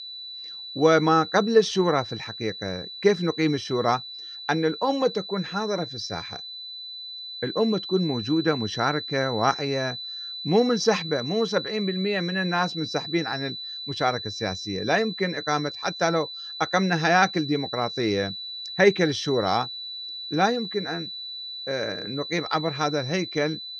وما قبل الشورى في الحقيقه كيف نقيم الشورى؟ ان الامه تكون حاضره في الساحه الامه تكون موجوده مشاركه واعيه مو منسحبه مو 70% من الناس منسحبين عن المشاركه السياسيه، لا يمكن اقامه حتى لو اقمنا هياكل ديمقراطيه هيكل الشورى لا يمكن ان نقيم عبر هذا الهيكل